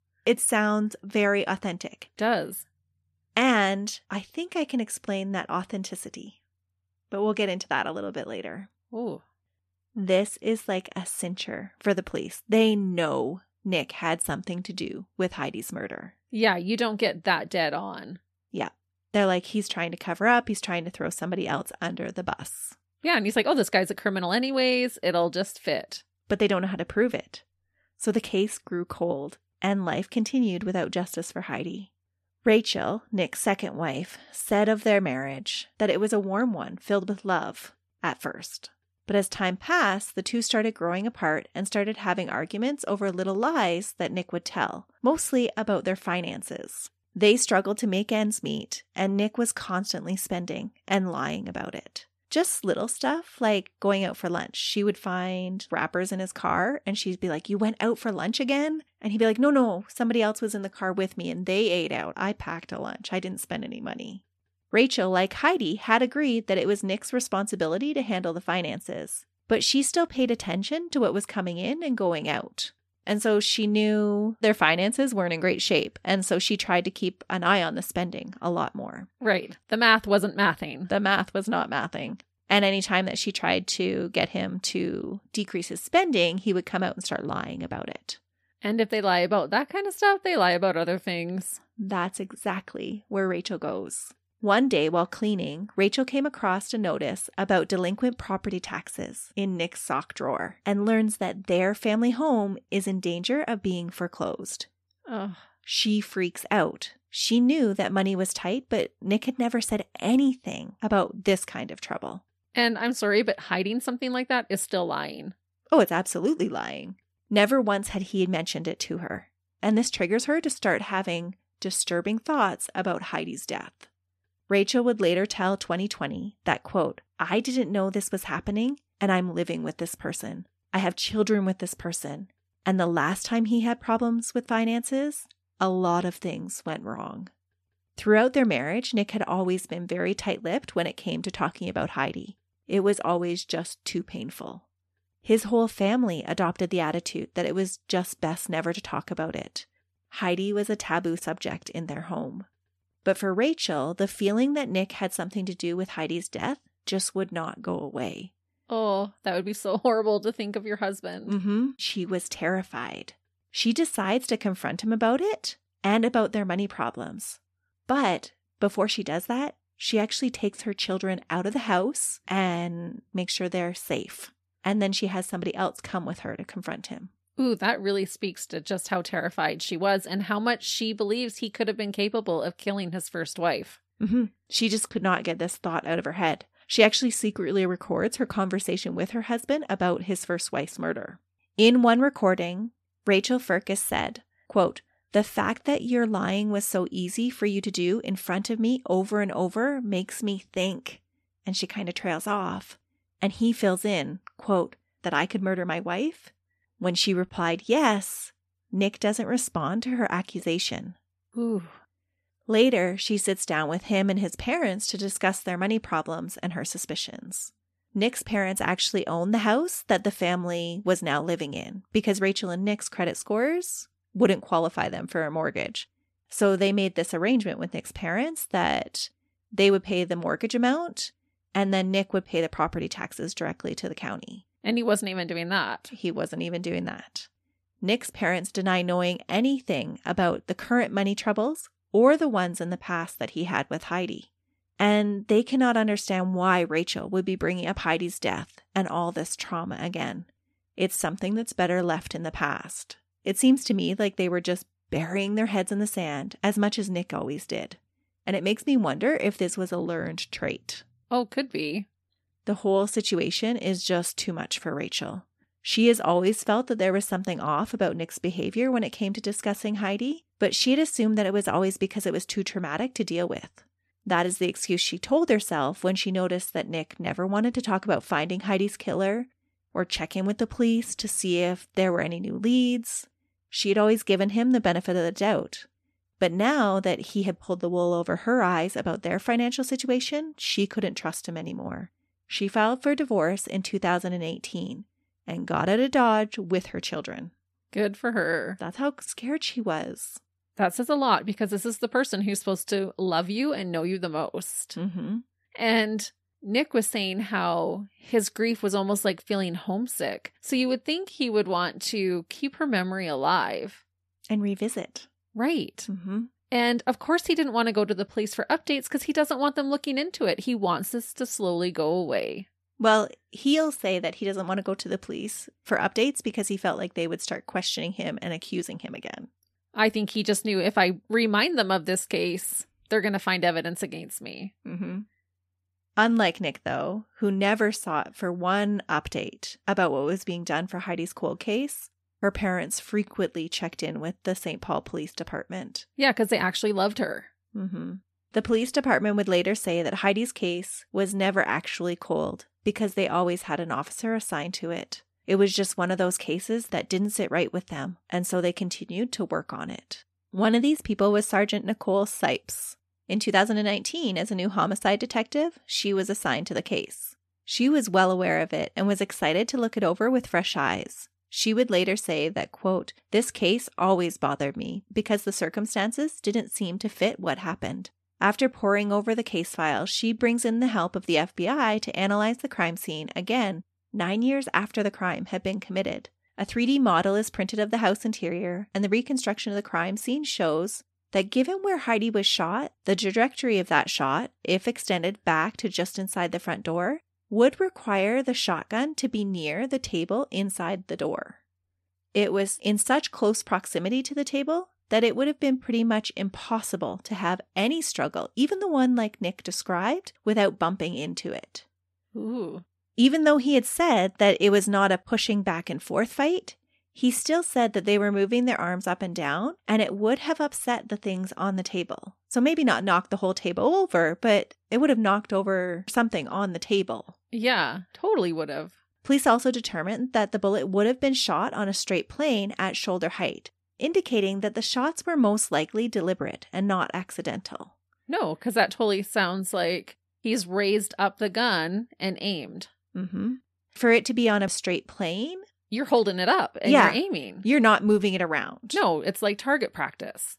It sounds very authentic. It does. And I think I can explain that authenticity. But we'll get into that a little bit later. Ooh. This is like a cincher for the police. They know Nick had something to do with Heidi's murder. Yeah, you don't get that dead on. Yeah. They're like, he's trying to cover up, he's trying to throw somebody else under the bus. Yeah, and he's like, oh, this guy's a criminal anyways, it'll just fit. But they don't know how to prove it. So the case grew cold, and life continued without justice for Heidi. Rachel, Nick's second wife, said of their marriage that it was a warm one, filled with love at first. But as time passed, the two started growing apart and started having arguments over little lies that Nick would tell, mostly about their finances. They struggled to make ends meet, and Nick was constantly spending and lying about it. Just little stuff like going out for lunch. She would find wrappers in his car and she'd be like, You went out for lunch again? And he'd be like, No, no, somebody else was in the car with me and they ate out. I packed a lunch. I didn't spend any money. Rachel, like Heidi, had agreed that it was Nick's responsibility to handle the finances, but she still paid attention to what was coming in and going out. And so she knew their finances weren't in great shape and so she tried to keep an eye on the spending a lot more. Right. The math wasn't mathing. The math was not mathing. And any time that she tried to get him to decrease his spending, he would come out and start lying about it. And if they lie about that kind of stuff, they lie about other things. That's exactly where Rachel goes. One day while cleaning, Rachel came across a notice about delinquent property taxes in Nick's sock drawer and learns that their family home is in danger of being foreclosed. Ugh. She freaks out. She knew that money was tight, but Nick had never said anything about this kind of trouble. And I'm sorry, but hiding something like that is still lying. Oh, it's absolutely lying. Never once had he mentioned it to her. And this triggers her to start having disturbing thoughts about Heidi's death. Rachel would later tell 2020 that quote, "I didn't know this was happening and I'm living with this person. I have children with this person and the last time he had problems with finances, a lot of things went wrong." Throughout their marriage, Nick had always been very tight-lipped when it came to talking about Heidi. It was always just too painful. His whole family adopted the attitude that it was just best never to talk about it. Heidi was a taboo subject in their home. But for Rachel, the feeling that Nick had something to do with Heidi's death just would not go away. Oh, that would be so horrible to think of your husband. Mm-hmm. She was terrified. She decides to confront him about it and about their money problems. But before she does that, she actually takes her children out of the house and makes sure they're safe. And then she has somebody else come with her to confront him. Ooh, that really speaks to just how terrified she was and how much she believes he could have been capable of killing his first wife. Mm-hmm. She just could not get this thought out of her head. She actually secretly records her conversation with her husband about his first wife's murder. In one recording, Rachel Furcus said, quote, The fact that your lying was so easy for you to do in front of me over and over makes me think. And she kind of trails off. And he fills in, quote, that I could murder my wife? When she replied yes, Nick doesn't respond to her accusation. Ooh. Later, she sits down with him and his parents to discuss their money problems and her suspicions. Nick's parents actually own the house that the family was now living in because Rachel and Nick's credit scores wouldn't qualify them for a mortgage. So they made this arrangement with Nick's parents that they would pay the mortgage amount and then Nick would pay the property taxes directly to the county. And he wasn't even doing that. He wasn't even doing that. Nick's parents deny knowing anything about the current money troubles or the ones in the past that he had with Heidi. And they cannot understand why Rachel would be bringing up Heidi's death and all this trauma again. It's something that's better left in the past. It seems to me like they were just burying their heads in the sand as much as Nick always did. And it makes me wonder if this was a learned trait. Oh, could be. The whole situation is just too much for Rachel. She has always felt that there was something off about Nick's behavior when it came to discussing Heidi, but she had assumed that it was always because it was too traumatic to deal with. That is the excuse she told herself when she noticed that Nick never wanted to talk about finding Heidi's killer or check in with the police to see if there were any new leads. She had always given him the benefit of the doubt. But now that he had pulled the wool over her eyes about their financial situation, she couldn't trust him anymore. She filed for divorce in 2018 and got out of Dodge with her children. Good for her. That's how scared she was. That says a lot because this is the person who's supposed to love you and know you the most. Mm-hmm. And Nick was saying how his grief was almost like feeling homesick. So you would think he would want to keep her memory alive and revisit. Right. Mm hmm. And of course, he didn't want to go to the police for updates because he doesn't want them looking into it. He wants this to slowly go away. Well, he'll say that he doesn't want to go to the police for updates because he felt like they would start questioning him and accusing him again. I think he just knew if I remind them of this case, they're going to find evidence against me. Mm hmm. Unlike Nick, though, who never sought for one update about what was being done for Heidi's cold case. Her parents frequently checked in with the St. Paul Police Department. Yeah, because they actually loved her. Mm-hmm. The police department would later say that Heidi's case was never actually cold because they always had an officer assigned to it. It was just one of those cases that didn't sit right with them, and so they continued to work on it. One of these people was Sergeant Nicole Sipes. In 2019, as a new homicide detective, she was assigned to the case. She was well aware of it and was excited to look it over with fresh eyes. She would later say that quote this case always bothered me because the circumstances didn't seem to fit what happened. After poring over the case file, she brings in the help of the FBI to analyze the crime scene again. 9 years after the crime had been committed, a 3D model is printed of the house interior, and the reconstruction of the crime scene shows that given where Heidi was shot, the trajectory of that shot if extended back to just inside the front door, would require the shotgun to be near the table inside the door. It was in such close proximity to the table that it would have been pretty much impossible to have any struggle, even the one like Nick described, without bumping into it. Ooh. Even though he had said that it was not a pushing back and forth fight, he still said that they were moving their arms up and down and it would have upset the things on the table so maybe not knock the whole table over but it would have knocked over something on the table yeah totally would have. police also determined that the bullet would have been shot on a straight plane at shoulder height indicating that the shots were most likely deliberate and not accidental no because that totally sounds like he's raised up the gun and aimed mm-hmm. for it to be on a straight plane. You're holding it up and yeah, you're aiming. You're not moving it around. No, it's like target practice.